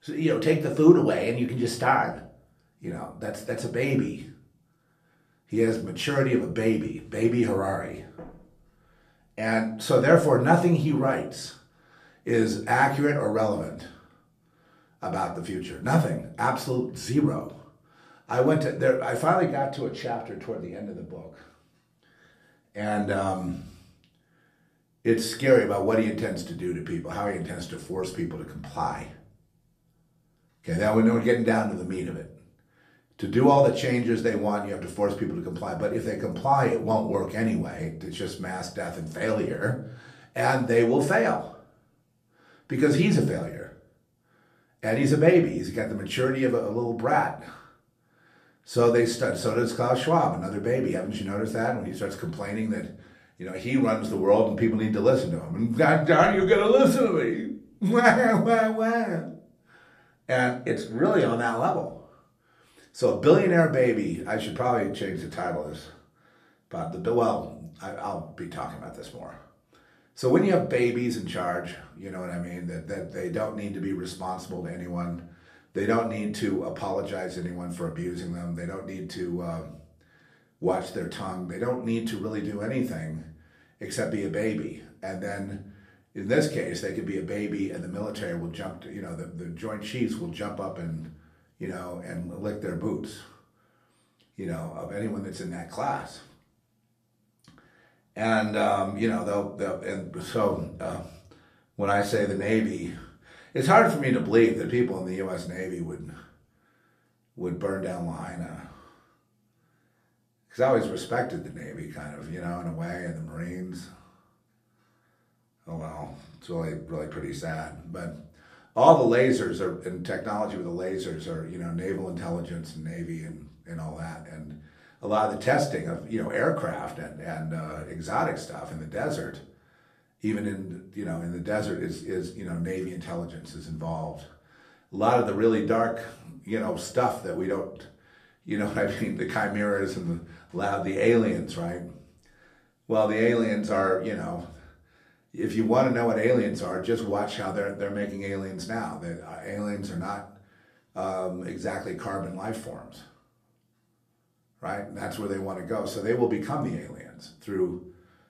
you know, take the food away, and you can just starve. You know, that's that's a baby. He has the maturity of a baby, baby Harari. And so, therefore, nothing he writes is accurate or relevant about the future. Nothing, absolute zero. I went to there I finally got to a chapter toward the end of the book and um, it's scary about what he intends to do to people how he intends to force people to comply okay now we're getting down to the meat of it to do all the changes they want you have to force people to comply but if they comply it won't work anyway it's just mass death and failure and they will fail because he's a failure and he's a baby he's got the maturity of a, a little brat so, they st- so does Klaus Schwab, another baby. Haven't you noticed that? And when he starts complaining that, you know, he runs the world and people need to listen to him. And God darn, you're going to listen to me. and it's really on that level. So, a billionaire baby, I should probably change the title of this. But the, well, I, I'll be talking about this more. So, when you have babies in charge, you know what I mean? that That they don't need to be responsible to anyone they don't need to apologize to anyone for abusing them they don't need to uh, watch their tongue they don't need to really do anything except be a baby and then in this case they could be a baby and the military will jump to, you know the, the joint chiefs will jump up and you know and lick their boots you know of anyone that's in that class and um, you know they'll they'll and so uh, when i say the navy it's hard for me to believe that people in the u.s. navy would, would burn down lahaina. because i always respected the navy kind of, you know, in a way. and the marines, oh, well, it's really, really pretty sad. but all the lasers are, and technology with the lasers are, you know, naval intelligence and navy and, and all that. and a lot of the testing of, you know, aircraft and, and uh, exotic stuff in the desert. Even in you know in the desert is is you know Navy intelligence is involved. A lot of the really dark you know stuff that we don't you know what I mean the chimeras and the the aliens right. Well, the aliens are you know if you want to know what aliens are, just watch how they're they're making aliens now. They, uh, aliens are not um, exactly carbon life forms, right? And that's where they want to go. So they will become the aliens through